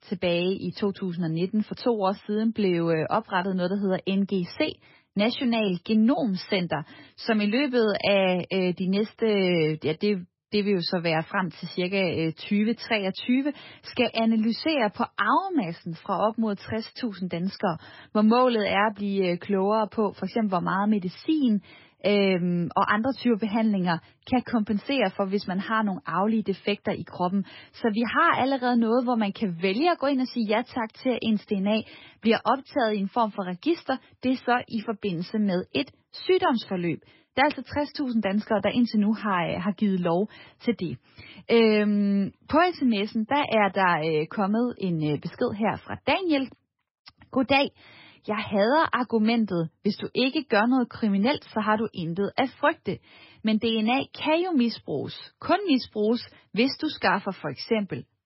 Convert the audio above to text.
tilbage i 2019, for to år siden, blev oprettet noget, der hedder NGC national genomcenter som i løbet af de næste ja det det vil jo så være frem til ca. 2023, skal analysere på arvemassen fra op mod 60.000 danskere, hvor målet er at blive klogere på for eksempel hvor meget medicin øhm, og andre typer behandlinger kan kompensere for, hvis man har nogle aflige defekter i kroppen. Så vi har allerede noget, hvor man kan vælge at gå ind og sige ja tak til, at ens DNA bliver optaget i en form for register. Det er så i forbindelse med et sygdomsforløb. Der er altså 60.000 danskere, der indtil nu har, har givet lov til det. Øhm, på sms'en der er der kommet en besked her fra Daniel. Goddag. Jeg hader argumentet, hvis du ikke gør noget kriminelt, så har du intet at frygte. Men DNA kan jo misbruges, kun misbruges, hvis du skaffer for eksempel